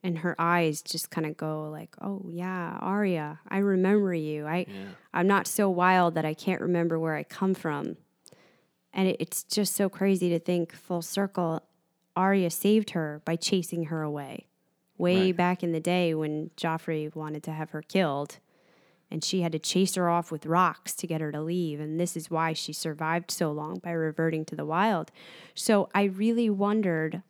and her eyes just kind of go like, "Oh yeah, Arya, I remember you. I, yeah. I'm not so wild that I can't remember where I come from." And it, it's just so crazy to think full circle. Arya saved her by chasing her away, way right. back in the day when Joffrey wanted to have her killed. And she had to chase her off with rocks to get her to leave. And this is why she survived so long by reverting to the wild. So I really wondered